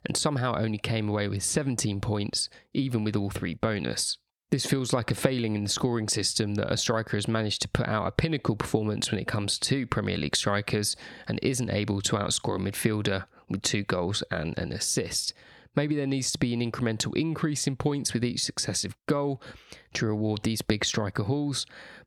and somehow only came away with 17 points, even with all three bonus. This feels like a failing in the scoring system that a striker has managed to put out a pinnacle performance when it comes to Premier League strikers and isn't able to outscore a midfielder with two goals and an assist. Maybe there needs to be an incremental increase in points with each successive goal to reward these big striker hauls,